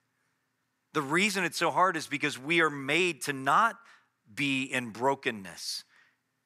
The reason it's so hard is because we are made to not be in brokenness